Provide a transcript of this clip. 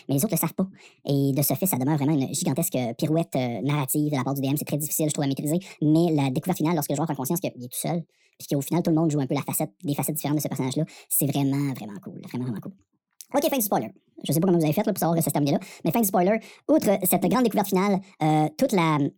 mais les autres le savent pas. Et de ce fait, ça demeure vraiment une gigantesque pirouette narrative de la part du DM. C'est très difficile, je trouve, à maîtriser. Mais la découverte finale, lorsque le joueur prend conscience qu'il est tout seul, puisqu'au final tout le monde joue un peu la facette, des facettes différentes de ce personnage-là, c'est vraiment vraiment cool, vraiment vraiment cool. Ok, fin du spoiler. Je ne sais pas comment vous avez fait là, pour savoir que ça se terminait là, mais fin du spoiler. Outre cette grande découverte finale, euh, toute la,